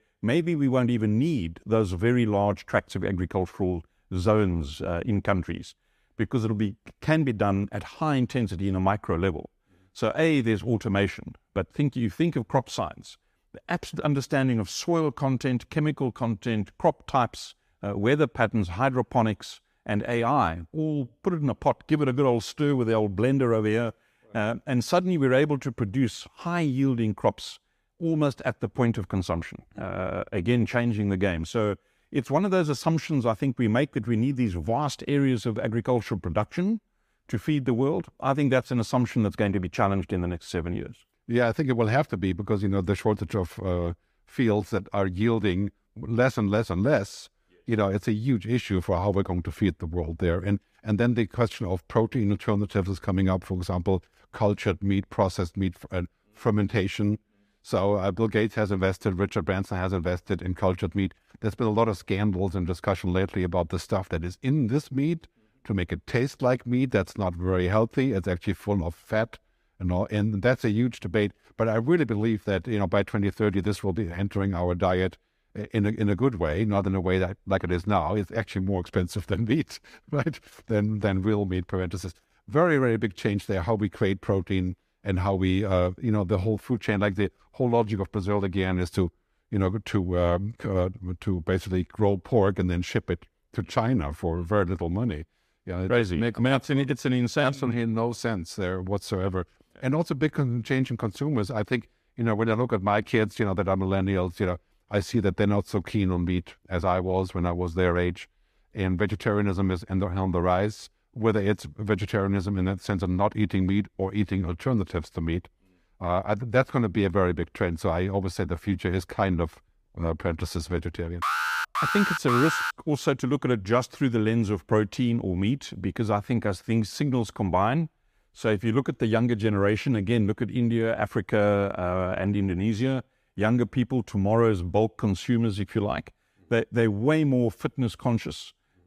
maybe we won't even need those very large tracts of agricultural zones uh, in countries because it be, can be done at high intensity in a micro level. So, A, there's automation, but think you think of crop science. The absolute understanding of soil content, chemical content, crop types, uh, weather patterns, hydroponics, and AI, all put it in a pot, give it a good old stir with the old blender over here. Uh, and suddenly we're able to produce high yielding crops almost at the point of consumption, uh, again, changing the game. So it's one of those assumptions I think we make that we need these vast areas of agricultural production to feed the world. I think that's an assumption that's going to be challenged in the next seven years. Yeah I think it will have to be because you know the shortage of uh, fields that are yielding less and less and less you know it's a huge issue for how we're going to feed the world there and and then the question of protein alternatives is coming up for example cultured meat processed meat uh, fermentation so uh, bill gates has invested richard branson has invested in cultured meat there's been a lot of scandals and discussion lately about the stuff that is in this meat to make it taste like meat that's not very healthy it's actually full of fat and that's a huge debate. But I really believe that you know by twenty thirty this will be entering our diet in a, in a good way, not in a way that like it is now. It's actually more expensive than meat, right? than than real meat. parenthesis. Very very big change there. How we create protein and how we uh, you know the whole food chain. Like the whole logic of Brazil again is to you know to uh, uh, to basically grow pork and then ship it to China for very little money. Yeah, it Crazy. Make- it's an mean, it's an insane, in no sense there whatsoever. And also, big change in consumers. I think, you know, when I look at my kids, you know, that are millennials, you know, I see that they're not so keen on meat as I was when I was their age. And vegetarianism is on the, on the rise, whether it's vegetarianism in that sense of not eating meat or eating alternatives to meat. Uh, I th- that's going to be a very big trend. So I always say the future is kind of apprentices vegetarian. I think it's a risk also to look at it just through the lens of protein or meat, because I think as things signals combine, so, if you look at the younger generation, again, look at India, Africa, uh, and Indonesia, younger people, tomorrow's bulk consumers, if you like, they're, they're way more fitness conscious.